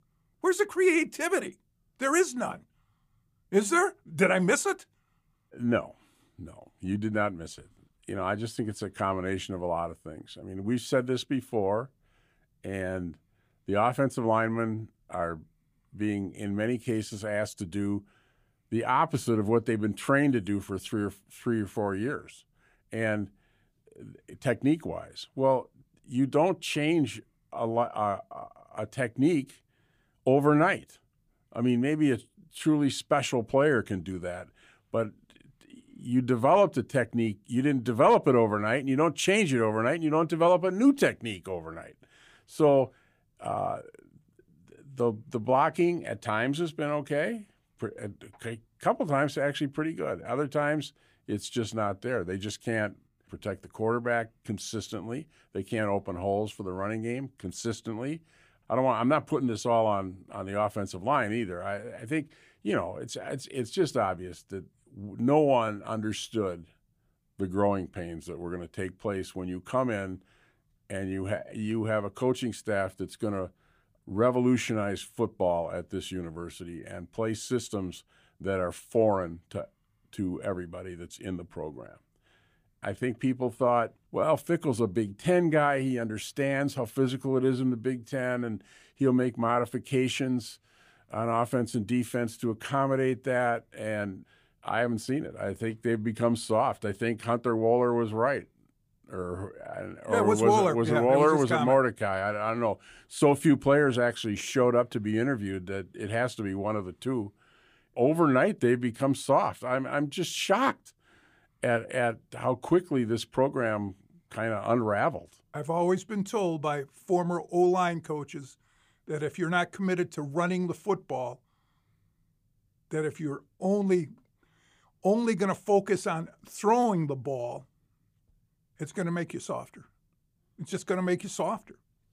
Where's the creativity? There is none. Is there? Did I miss it? No, no, you did not miss it. You know, I just think it's a combination of a lot of things. I mean, we've said this before, and the offensive linemen are being, in many cases, asked to do the opposite of what they've been trained to do for three or three or four years. And technique-wise, well, you don't change a, a, a technique overnight. I mean, maybe it's truly special player can do that, but you developed a technique, you didn't develop it overnight and you don't change it overnight and you don't develop a new technique overnight. So uh, the, the blocking at times has been okay. a couple times actually pretty good. Other times it's just not there. They just can't protect the quarterback consistently. They can't open holes for the running game consistently. I don't want, I'm not putting this all on, on the offensive line either. I, I think, you know, it's, it's, it's just obvious that no one understood the growing pains that were going to take place when you come in and you, ha- you have a coaching staff that's going to revolutionize football at this university and play systems that are foreign to, to everybody that's in the program. I think people thought, well, Fickle's a Big Ten guy. He understands how physical it is in the Big Ten, and he'll make modifications on offense and defense to accommodate that. And I haven't seen it. I think they've become soft. I think Hunter Waller was right, or, I don't know, or yeah, was Wohler? it was yeah, it Waller? Was it was Mordecai? I, I don't know. So few players actually showed up to be interviewed that it has to be one of the two. Overnight, they've become soft. I'm, I'm just shocked. At, at how quickly this program kind of unraveled. I've always been told by former O-line coaches that if you're not committed to running the football, that if you're only only going to focus on throwing the ball, it's going to make you softer. It's just going to make you softer